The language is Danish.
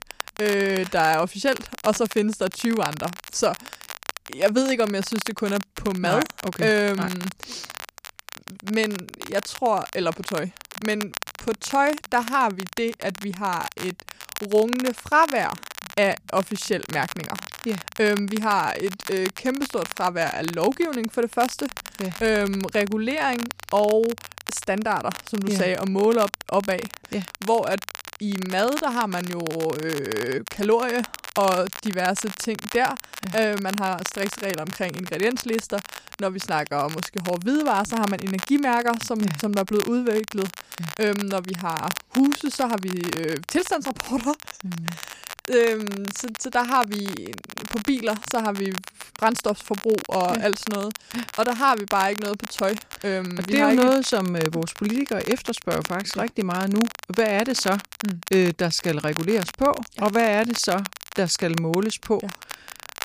øh, der er officielt, og så findes der 20 andre. Så jeg ved ikke, om jeg synes, det kun er på mad. Nej, okay. Øhm, Nej. Men jeg tror... Eller på tøj. Men... På tøj, der har vi det, at vi har et rungende fravær af officielle mærkninger. Yeah. Øhm, vi har et øh, kæmpestort fravær af lovgivning for det første, yeah. øhm, regulering og standarder, som du yeah. sagde, og mål op, op af. Yeah. Hvor at i mad, der har man jo øh, kalorie og diverse ting der. Ja. Øh, man har strikse regler omkring ingredienslister. Når vi snakker om måske hårde hvidevarer, så har man energimærker, som, ja. som der er blevet udviklet. Ja. Øhm, når vi har huse, så har vi øh, tilstandsrapporter. Mm. Øhm, så, så der har vi på biler, så har vi brændstofsforbrug og ja. alt sådan noget. Ja. Og der har vi bare ikke noget på tøj. Øhm, og det vi er har jo ikke... noget, som øh, vores politikere efterspørger faktisk ja. rigtig meget nu. Hvad er det så, mm. øh, der skal reguleres på, ja. og hvad er det så? der skal måles på. Ja.